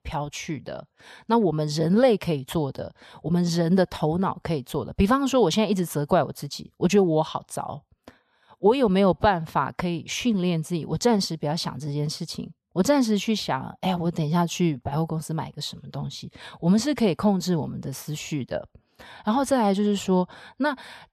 飘去的。那我们人类可以做的，我们人的头脑可以做的，比方说，我现在一直责怪我自己，我觉得我好糟，我有没有办法可以训练自己？我暂时不要想这件事情，我暂时去想，哎，我等一下去百货公司买一个什么东西？我们是可以控制我们的思绪的。然后再来就是说，那